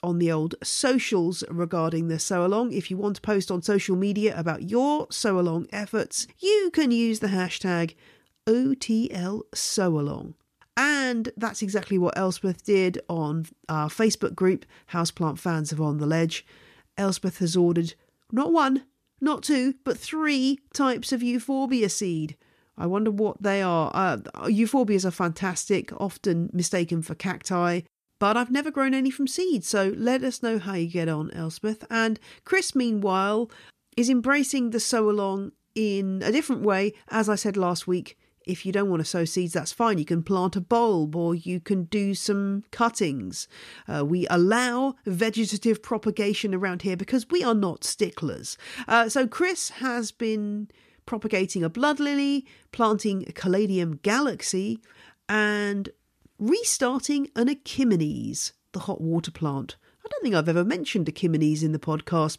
on the old socials regarding the So Along. If you want to post on social media about your So Along efforts, you can use the hashtag #OTLSowAlong and that's exactly what elspeth did on our facebook group houseplant fans of on the ledge elspeth has ordered not one not two but three types of euphorbia seed i wonder what they are uh, euphorbias are fantastic often mistaken for cacti but i've never grown any from seed so let us know how you get on elspeth and chris meanwhile is embracing the sow along in a different way as i said last week if you don't want to sow seeds, that's fine. You can plant a bulb or you can do some cuttings. Uh, we allow vegetative propagation around here because we are not sticklers. Uh, so, Chris has been propagating a blood lily, planting a Caladium Galaxy, and restarting an Echimenes, the hot water plant. I don't think I've ever mentioned Echimenes in the podcast